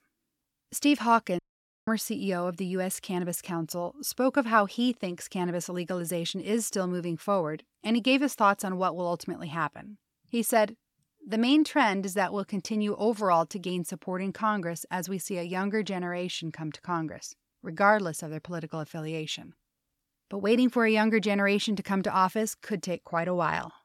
steve hawkins former ceo of the u.s cannabis council spoke of how he thinks cannabis legalization is still moving forward and he gave his thoughts on what will ultimately happen he said the main trend is that we'll continue overall to gain support in congress as we see a younger generation come to congress regardless of their political affiliation but waiting for a younger generation to come to office could take quite a while.